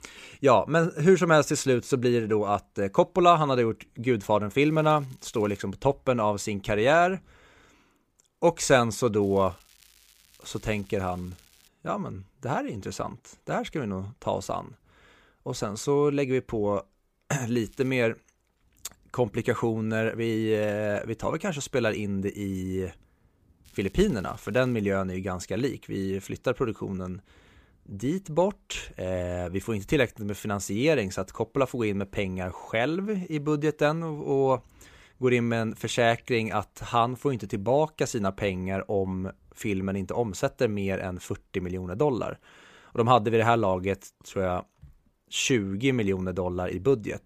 Ja, men hur som helst till slut så blir det då att Coppola, han hade gjort Gudfadern-filmerna, står liksom på toppen av sin karriär. Och sen så då så tänker han, ja men det här är intressant, det här ska vi nog ta oss an. Och sen så lägger vi på lite mer komplikationer, vi, vi tar vi kanske och spelar in det i Filippinerna, för den miljön är ju ganska lik. Vi flyttar produktionen dit bort. Eh, vi får inte tillräckligt med finansiering så att Coppola får gå in med pengar själv i budgeten och, och går in med en försäkring att han får inte tillbaka sina pengar om filmen inte omsätter mer än 40 miljoner dollar. Och De hade vid det här laget tror jag, 20 miljoner dollar i